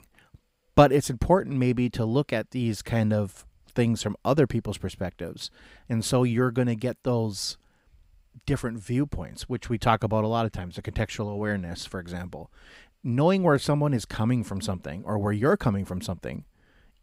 But it's important maybe to look at these kind of Things from other people's perspectives, and so you're going to get those different viewpoints, which we talk about a lot of times. The contextual awareness, for example, knowing where someone is coming from something or where you're coming from something,